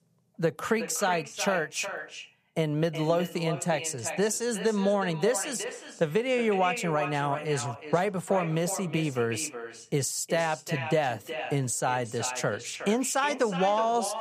the Creekside Church. In Midlothian, Texas. This is the morning. This is the video you're watching right now is right before Missy Beavers is stabbed to death inside this church. Inside the walls